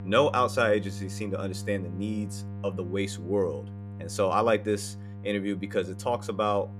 no outside agency seemed to understand the needs of the waste world. And so I like this interview because it talks about